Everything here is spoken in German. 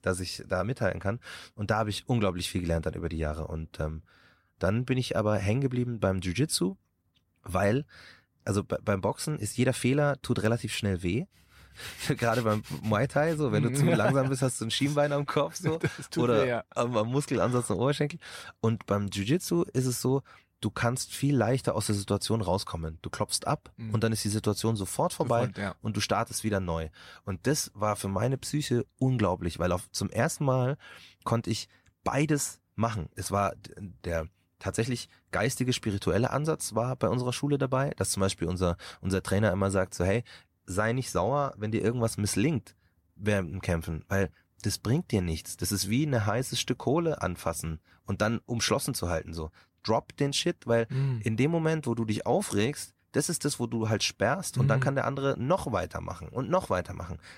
dass ich da mithalten kann. Und da habe ich unglaublich viel gelernt dann über die Jahre. Und ähm, dann bin ich aber hängen geblieben beim Jiu-Jitsu, weil, also b- beim Boxen ist jeder Fehler, tut relativ schnell weh gerade beim Muay Thai, so wenn du zu langsam bist, hast du ein Schienbein am Kopf so das tut oder mehr, ja. aber Muskelansatz am Muskelansatz und Oberschenkel. Und beim Jiu-Jitsu ist es so, du kannst viel leichter aus der Situation rauskommen. Du klopfst ab mhm. und dann ist die Situation sofort vorbei du Freund, ja. und du startest wieder neu. Und das war für meine Psyche unglaublich, weil auf zum ersten Mal konnte ich beides machen. Es war der, der tatsächlich geistige, spirituelle Ansatz war bei unserer Schule dabei, dass zum Beispiel unser unser Trainer immer sagt so, hey Sei nicht sauer, wenn dir irgendwas misslingt, während dem Kämpfen, weil das bringt dir nichts. Das ist wie eine heiße Stück Kohle anfassen und dann umschlossen zu halten, so. Drop den Shit, weil mm. in dem Moment, wo du dich aufregst, das ist das, wo du halt sperrst mm. und dann kann der andere noch weitermachen und noch weitermachen.